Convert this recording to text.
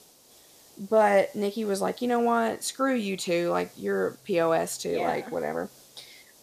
But Nikki was like, you know what? Screw you too. Like you're POS too. Yeah. Like whatever.